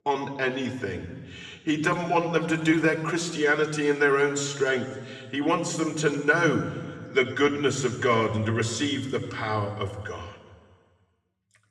on anything. He doesn't want them to do their Christianity in their own strength. He wants them to know the goodness of God and to receive the power of God.